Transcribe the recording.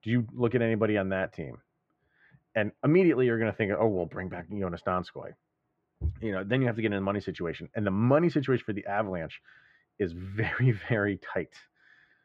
Do you look at anybody on that team? And immediately you're going to think, "Oh, we'll bring back Jonas Donskoy. You know, then you have to get in the money situation, and the money situation for the Avalanche is very, very tight.